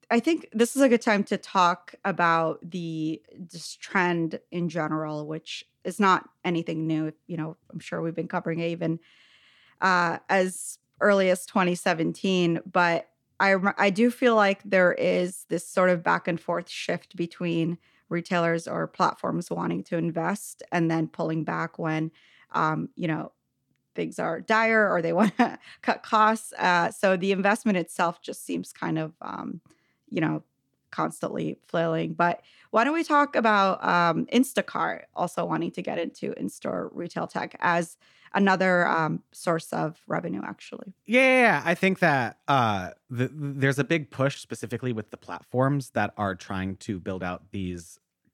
I think this is a good time to talk about the this trend in general, which is not anything new. You know, I'm sure we've been covering it even uh as early as 2017. But I I do feel like there is this sort of back and forth shift between retailers or platforms wanting to invest and then pulling back when, um, you know. Things are dire, or they want to cut costs. Uh, so the investment itself just seems kind of, um, you know, constantly flailing. But why don't we talk about um, Instacart also wanting to get into in store retail tech as another um, source of revenue, actually? Yeah, yeah, yeah. I think that uh, the, the, there's a big push specifically with the platforms that are trying to build out these